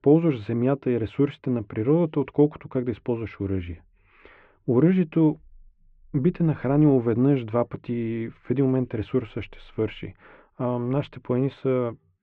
земята и ресурсите на природата, отколкото как да използваш оръжие. Оръжието би те нахранило веднъж, два пъти в един момент ресурса ще свърши. А, нашите плани са